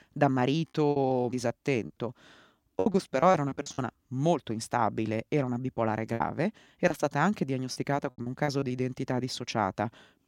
da marito disattento. August, però, era una persona molto instabile, era una bipolare grave, era stata anche diagnosticata come un caso di identità dissociata.